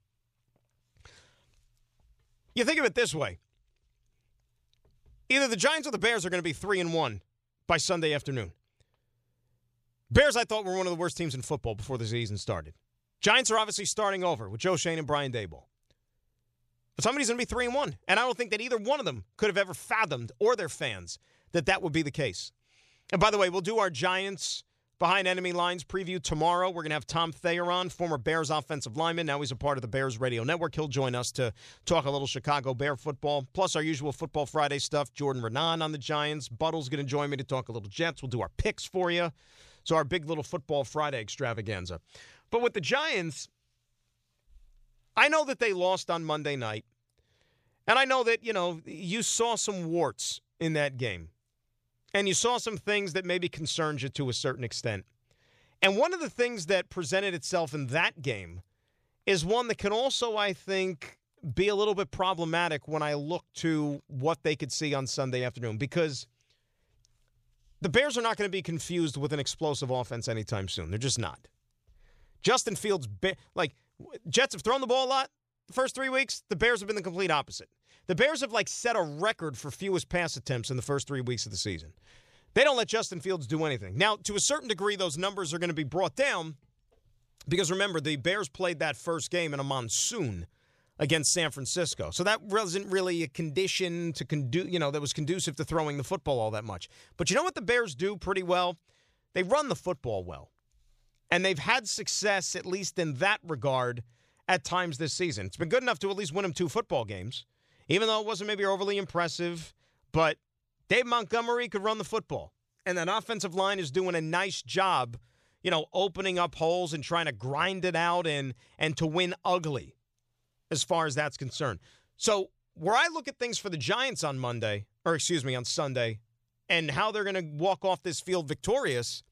you think of it this way either the giants or the bears are going to be three and one by sunday afternoon bears i thought were one of the worst teams in football before the season started giants are obviously starting over with joe shane and brian dable somebody's going to be three and one and i don't think that either one of them could have ever fathomed or their fans that that would be the case and by the way we'll do our giants Behind enemy lines preview tomorrow. We're gonna have Tom Thayer former Bears offensive lineman. Now he's a part of the Bears Radio Network. He'll join us to talk a little Chicago Bear football, plus our usual Football Friday stuff. Jordan Renan on the Giants. Buttle's gonna join me to talk a little jets. We'll do our picks for you. So our big little football Friday extravaganza. But with the Giants, I know that they lost on Monday night. And I know that, you know, you saw some warts in that game. And you saw some things that maybe concerned you to a certain extent. And one of the things that presented itself in that game is one that can also, I think, be a little bit problematic when I look to what they could see on Sunday afternoon because the Bears are not going to be confused with an explosive offense anytime soon. They're just not. Justin Fields, like, Jets have thrown the ball a lot. The first three weeks, the Bears have been the complete opposite. The Bears have like set a record for fewest pass attempts in the first three weeks of the season. They don't let Justin Fields do anything. Now, to a certain degree, those numbers are going to be brought down because remember, the Bears played that first game in a monsoon against San Francisco. So that wasn't really a condition to conduit, you know, that was conducive to throwing the football all that much. But you know what the Bears do pretty well? They run the football well. And they've had success, at least in that regard. At times this season, it's been good enough to at least win them two football games, even though it wasn't maybe overly impressive. But Dave Montgomery could run the football, and that offensive line is doing a nice job, you know, opening up holes and trying to grind it out and and to win ugly, as far as that's concerned. So where I look at things for the Giants on Monday, or excuse me, on Sunday, and how they're going to walk off this field victorious,